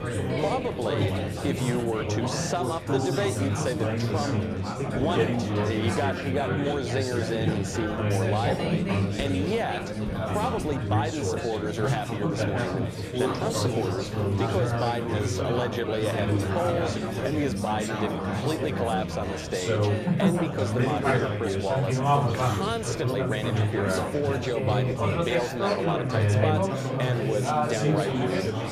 Probably, if you were to sum up the debate, you'd say that Trump won it. He got, he got more zingers in, he seemed more lively, and yet. Probably Biden supporters are happier this morning than, than Trump supporters because Biden is allegedly ahead in the polls and because Biden didn't completely collapse on the stage and because the moderator Chris Wallace constantly ran interference for Joe Biden, bailed him out of a lot of tight spots and was downright rude